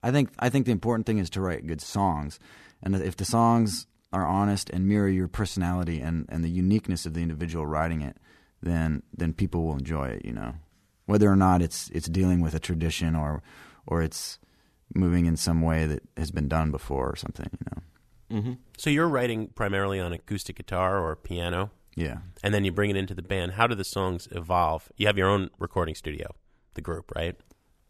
I think I think the important thing is to write good songs. And if the songs are honest and mirror your personality and and the uniqueness of the individual writing it, then then people will enjoy it. You know, whether or not it's it's dealing with a tradition or or it's moving in some way that has been done before or something, you know? hmm So you're writing primarily on acoustic guitar or piano? Yeah. And then you bring it into the band. How do the songs evolve? You have your own recording studio, the group, right?